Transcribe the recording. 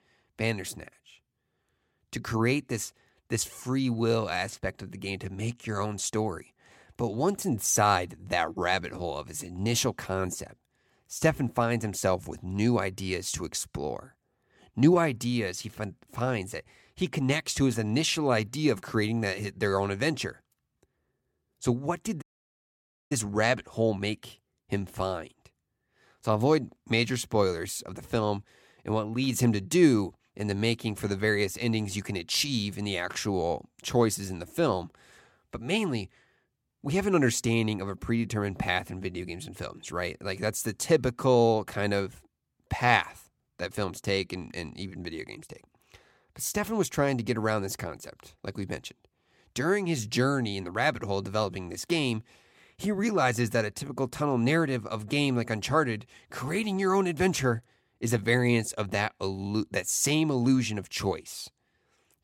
Bandersnatch, to create this, this free will aspect of the game, to make your own story. But once inside that rabbit hole of his initial concept, Stefan finds himself with new ideas to explore. New ideas he find, finds that he connects to his initial idea of creating the, their own adventure. So, what did this rabbit hole make him find? So, I'll avoid major spoilers of the film and what leads him to do. In the making for the various endings you can achieve in the actual choices in the film. But mainly, we have an understanding of a predetermined path in video games and films, right? Like that's the typical kind of path that films take and, and even video games take. But Stefan was trying to get around this concept, like we've mentioned. During his journey in the rabbit hole developing this game, he realizes that a typical tunnel narrative of game like Uncharted creating your own adventure. Is a variance of that elu- that same illusion of choice.